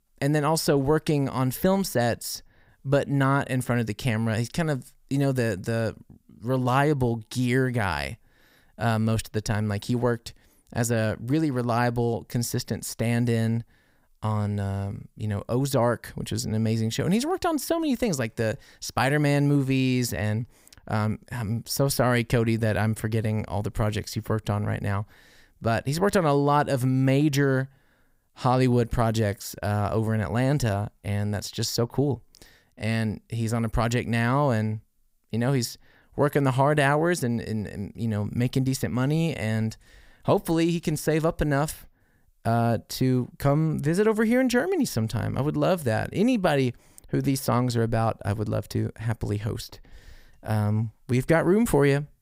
and then also working on film sets, but not in front of the camera. He's kind of, you know, the the reliable gear guy, uh, most of the time. like he worked as a really reliable, consistent stand in. On um, you know Ozark, which is an amazing show, and he's worked on so many things like the Spider-Man movies. And um, I'm so sorry, Cody, that I'm forgetting all the projects you've worked on right now. But he's worked on a lot of major Hollywood projects uh, over in Atlanta, and that's just so cool. And he's on a project now, and you know he's working the hard hours and and, and you know making decent money, and hopefully he can save up enough uh to come visit over here in germany sometime i would love that anybody who these songs are about i would love to happily host um we've got room for you